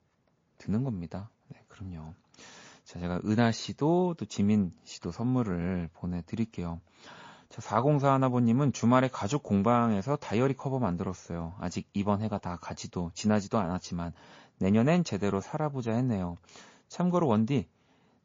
드는 겁니다. 네, 그럼요. 자, 제가 은하 씨도 또 지민 씨도 선물을 보내드릴게요. 저404 하나보님은 주말에 가족 공방에서 다이어리 커버 만들었어요. 아직 이번 해가 다 가지도 지나지도 않았지만 내년엔 제대로 살아보자 했네요. 참고로 원디